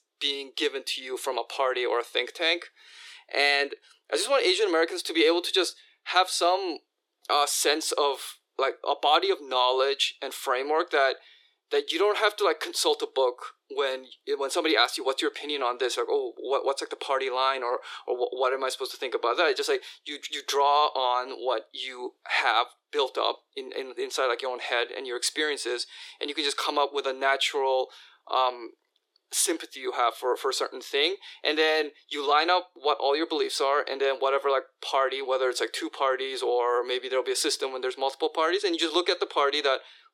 being given to you from a party or a think tank, and I just want Asian Americans to be able to just have some uh sense of. Like a body of knowledge and framework that that you don't have to like consult a book when when somebody asks you what's your opinion on this like oh what what's like the party line or or what am I supposed to think about that it's just like you you draw on what you have built up in, in inside like your own head and your experiences and you can just come up with a natural. Um, sympathy you have for, for a certain thing and then you line up what all your beliefs are and then whatever like party whether it's like two parties or maybe there'll be a system when there's multiple parties and you just look at the party that